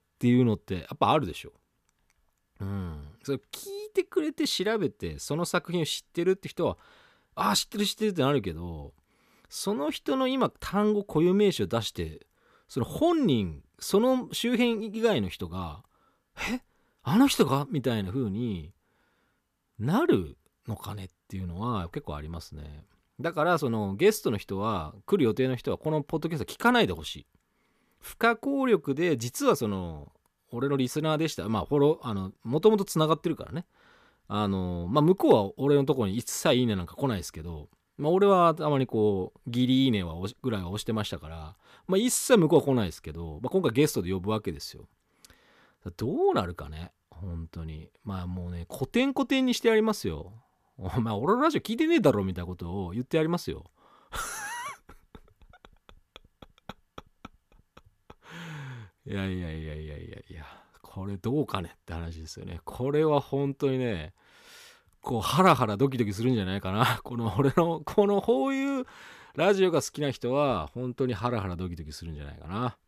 ていうのって、やっぱあるでしょ。うん。それ聞いてくれて調べてその作品を知ってるって人はああ知ってる知ってるってなるけどその人の今単語固有名詞を出してその本人その周辺以外の人がえあの人がみたいな風になるのかねっていうのは結構ありますねだからそのゲストの人は来る予定の人はこのポッドキャスト聞かないでほしい不可抗力で実はその俺のリスナーでした。まあ、フォロー、あの、もともとながってるからね。あのー、まあ、向こうは俺のところに一切いいねなんか来ないですけど、まあ、俺はたまにこう、ギリいいねは、ぐらいは押してましたから、まあ、一切向こうは来ないですけど、まあ、今回ゲストで呼ぶわけですよ。どうなるかね、本当に。まあ、もうね、古典古典にしてやりますよ。お前、俺のラジオ聞いてねえだろ、みたいなことを言ってやりますよ。いやいやいやいやいやいや、これどうかねって話ですよね。これは本当にね、こうハラハラドキドキするんじゃないかな。この俺の、このこういうラジオが好きな人は本当にハラハラドキドキするんじゃないかな